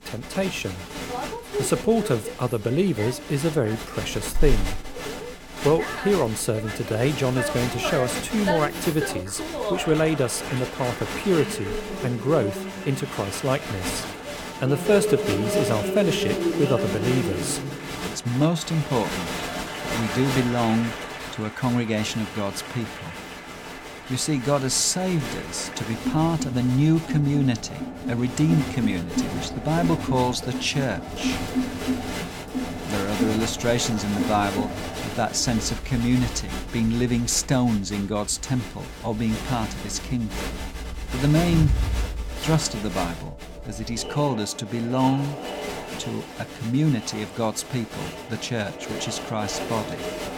temptation. The support of other believers is a very precious thing. Well, here on serving today, John is going to show us two more activities which will aid us in the path of purity and growth into christ's likeness. and the first of these is our fellowship with other believers. it's most important that we do belong to a congregation of god's people. you see, god has saved us to be part of a new community, a redeemed community, which the bible calls the church. there are other illustrations in the bible of that sense of community being living stones in god's temple or being part of his kingdom. but the main, thrust of the bible as it is called us to belong to a community of god's people the church which is christ's body